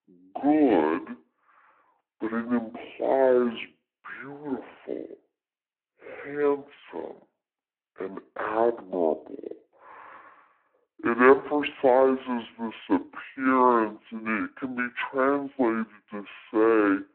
good, but it implies beautiful, handsome, and admirable. It emphasizes this appearance, and it can be translated to say,